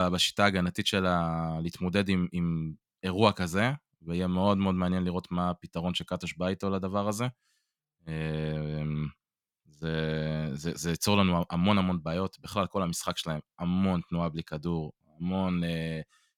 בשיטה ההגנתית שלה להתמודד עם... עם אירוע כזה, ויהיה מאוד מאוד מעניין לראות מה הפתרון שקאטוש בא איתו לדבר הזה. זה, זה, זה ייצור לנו המון המון בעיות, בכלל כל המשחק שלהם, המון תנועה בלי כדור, המון